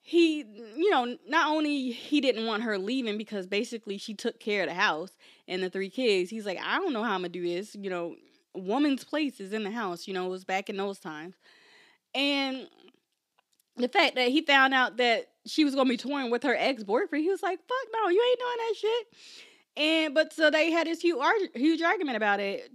He, you know, not only he didn't want her leaving because basically she took care of the house and the three kids, he's like, I don't know how I'ma do this. You know, woman's place is in the house, you know, it was back in those times. And the fact that he found out that she was gonna be touring with her ex-boyfriend, he was like, Fuck no, you ain't doing that shit. And but so they had this huge argument about it